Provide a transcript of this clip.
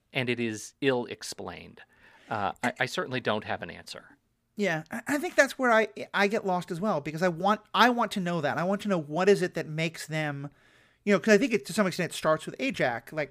and it is ill explained. Uh, I, I certainly don't have an answer. Yeah, I think that's where I I get lost as well because I want I want to know that I want to know what is it that makes them, you know, because I think it, to some extent it starts with Ajax.